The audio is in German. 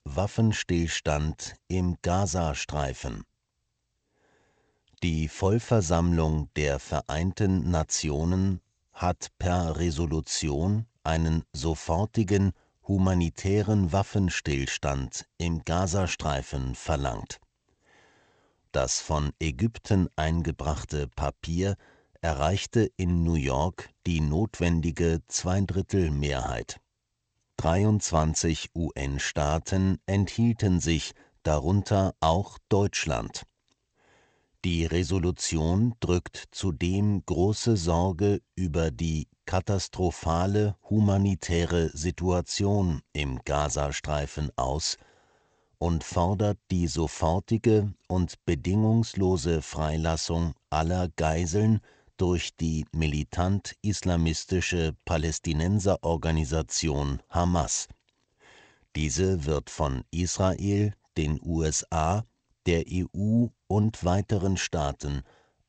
Waffenstillstand im Gazastreifen. Die Vollversammlung der Vereinten Nationen hat per Resolution einen sofortigen humanitären Waffenstillstand im Gazastreifen verlangt. Das von Ägypten eingebrachte Papier erreichte in New York die notwendige Zweidrittelmehrheit. 23 UN-Staaten enthielten sich, darunter auch Deutschland. Die Resolution drückt zudem große Sorge über die katastrophale humanitäre Situation im Gazastreifen aus und fordert die sofortige und bedingungslose Freilassung aller Geiseln durch die militant islamistische Palästinenserorganisation Hamas. Diese wird von Israel, den USA, der EU und weiteren Staaten